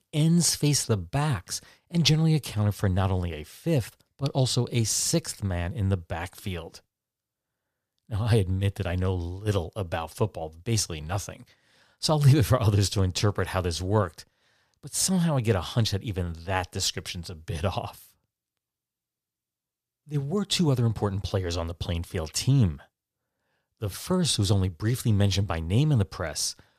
ends faced the backs and generally accounted for not only a fifth, but also a sixth man in the backfield. Now, I admit that I know little about football, basically nothing, so I'll leave it for others to interpret how this worked, but somehow I get a hunch that even that description's a bit off. There were two other important players on the Plainfield team. The first, who was only briefly mentioned by name in the press,